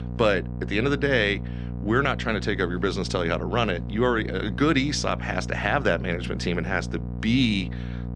But at the end of the day, we're not trying to take over your business, tell you how to run it. You are a good ESOP has to have that management team and has to be